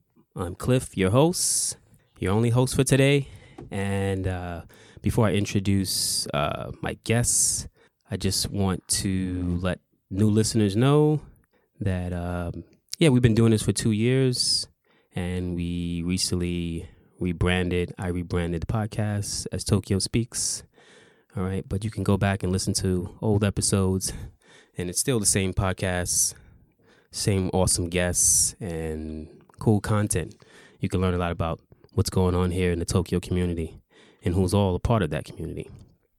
I'm Cliff, your host, your only host for today. And uh, before I introduce uh, my guests, I just want to let new listeners know that, um, yeah, we've been doing this for two years. And we recently rebranded, I rebranded the podcast as Tokyo Speaks. All right, but you can go back and listen to old episodes, and it's still the same podcast, same awesome guests, and cool content. You can learn a lot about what's going on here in the Tokyo community and who's all a part of that community.